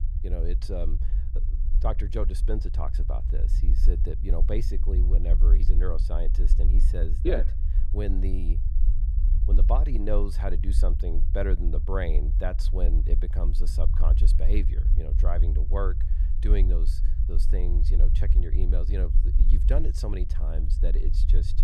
You know, it's um, Dr. Joe Dispenza talks about this. He said that you know, basically, whenever he's a neuroscientist, and he says that yeah. when the when the body knows how to do something better than the brain, that's when it becomes a subconscious behavior. You know, driving to work, doing those those things. You know, checking your emails. You know, you've done it so many times that it's just